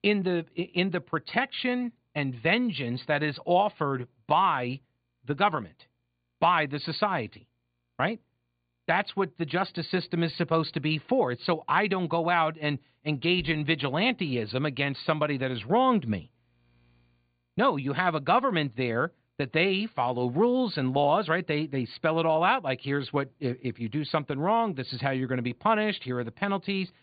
in the in the protection and vengeance that is offered by the government, by the society, right? That's what the justice system is supposed to be for. So I don't go out and engage in vigilanteism against somebody that has wronged me. No, you have a government there, that they follow rules and laws, right? They they spell it all out. Like here's what: if, if you do something wrong, this is how you're going to be punished. Here are the penalties.